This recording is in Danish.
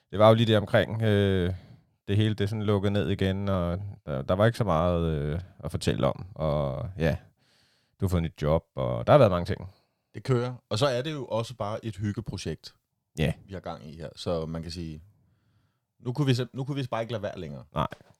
det var jo lige det omkring. Øh, det hele det sådan lukket ned igen, og der, der, var ikke så meget øh, at fortælle om. Og ja, du har fået nyt job, og der har været mange ting. Det kører. Og så er det jo også bare et hyggeprojekt, ja. Yeah. vi har gang i her. Så man kan sige, nu kunne vi, nu kunne vi bare ikke lade være længere. Nej,